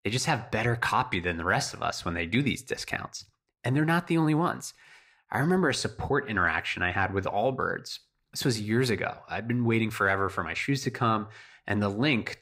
They just have better copy than the rest of us when they do these discounts. And they're not the only ones. I remember a support interaction I had with Allbirds. This was years ago. I'd been waiting forever for my shoes to come, and the link